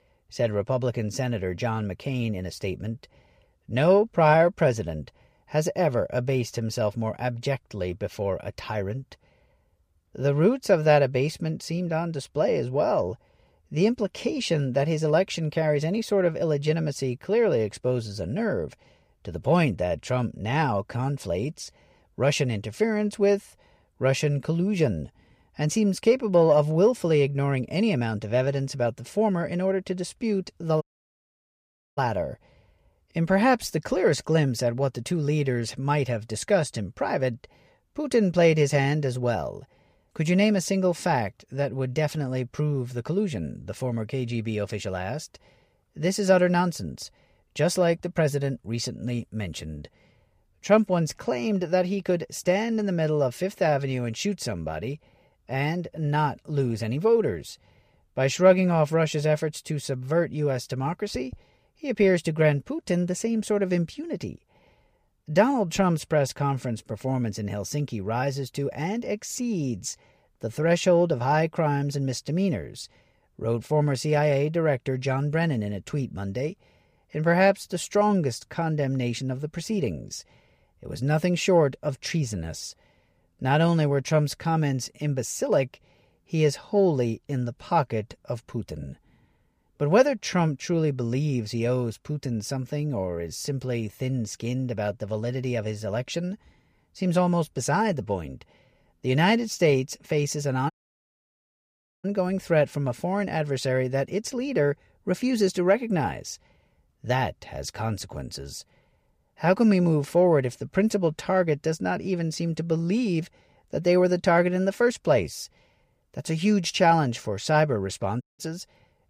said Republican Senator John McCain in a statement. No prior president has ever abased himself more abjectly before a tyrant. The roots of that abasement seemed on display as well. The implication that his election carries any sort of illegitimacy clearly exposes a nerve. To the point that Trump now conflates Russian interference with Russian collusion, and seems capable of willfully ignoring any amount of evidence about the former in order to dispute the latter. In perhaps the clearest glimpse at what the two leaders might have discussed in private, Putin played his hand as well. Could you name a single fact that would definitely prove the collusion? the former KGB official asked. This is utter nonsense, just like the president recently mentioned. Trump once claimed that he could stand in the middle of Fifth Avenue and shoot somebody and not lose any voters. By shrugging off Russia's efforts to subvert U.S. democracy, he appears to grant Putin the same sort of impunity. Donald Trump's press conference performance in Helsinki rises to and exceeds the threshold of high crimes and misdemeanors, wrote former CIA Director John Brennan in a tweet Monday, in perhaps the strongest condemnation of the proceedings. It was nothing short of treasonous. Not only were Trump's comments imbecilic, he is wholly in the pocket of Putin. But whether Trump truly believes he owes Putin something or is simply thin skinned about the validity of his election seems almost beside the point. The United States faces an ongoing threat from a foreign adversary that its leader refuses to recognize. That has consequences. How can we move forward if the principal target does not even seem to believe that they were the target in the first place? That's a huge challenge for cyber responses